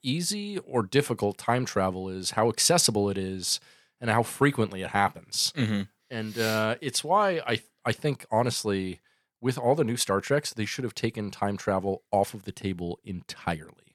easy or difficult time travel is, how accessible it is, and how frequently it happens. Mm-hmm. And uh, it's why I th- I think honestly, with all the new Star Treks, they should have taken time travel off of the table entirely.